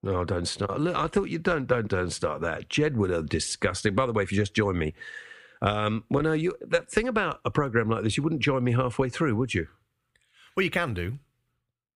No, oh, don't start. Look, I thought you don't, don't, don't start that. Jedwood are disgusting. By the way, if you just join me, um, well, no, you. That thing about a program like this—you wouldn't join me halfway through, would you? Well, you can do.